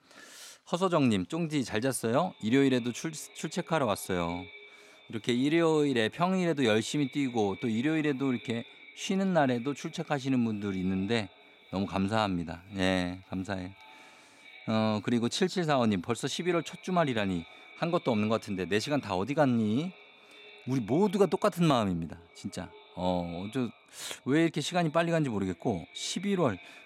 허서정님 쫑지 잘 잤어요. 일요일에도 출 출첵하러 왔어요. 이렇게 일요일에 평일에도 열심히 뛰고 또 일요일에도 이렇게 쉬는 날에도 출첵하시는 분들이 있는데 너무 감사합니다. 예, 네, 감사해. 어 그리고 7 7 4원님 벌써 11월 첫 주말이라니 한 것도 없는 것 같은데 내 시간 다 어디 갔니? 우리 모두가 똑같은 마음입니다. 진짜 어저왜 이렇게 시간이 빨리 간지 모르겠고 11월